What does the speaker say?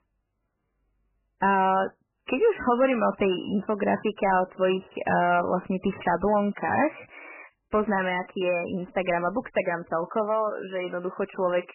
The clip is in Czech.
Mm. Když už hovoríme o tej infografike a o tvojich uh, vlastne tých poznáme, jaký je Instagram a Bookstagram celkovo, že jednoducho člověk